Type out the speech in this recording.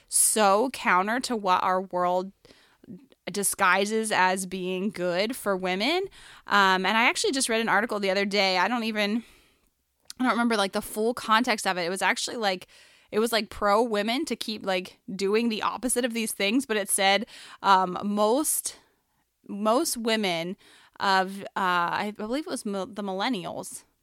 so counter to what our world disguises as being good for women. Um, and I actually just read an article the other day. I don't even, I don't remember like the full context of it. It was actually like, it was like pro women to keep like doing the opposite of these things, but it said um, most most women of uh, I believe it was the millennials,